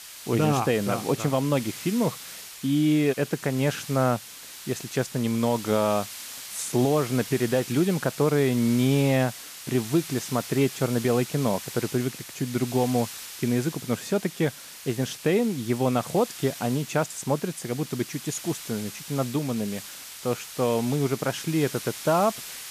у Эйзенштейна да, да, очень да. во многих фильмах. И это, конечно, если честно, немного сложно передать людям, которые не привыкли смотреть черно-белое кино, которые привыкли к чуть другому киноязыку, потому что все-таки Эйзенштейн, его находки, они часто смотрятся как будто бы чуть искусственными, чуть надуманными. То, что мы уже прошли этот этап,